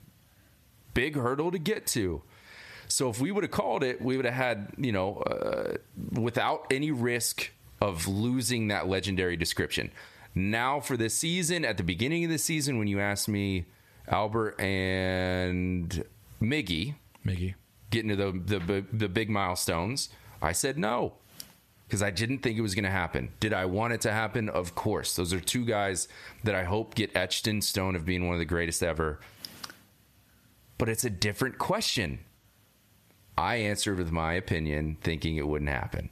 big hurdle to get to so if we would have called it we would have had you know uh, without any risk of losing that legendary description now for this season at the beginning of the season when you asked me albert and miggy miggy getting to the the, the big milestones i said no because i didn't think it was going to happen did i want it to happen of course those are two guys that i hope get etched in stone of being one of the greatest ever but it's a different question i answered with my opinion thinking it wouldn't happen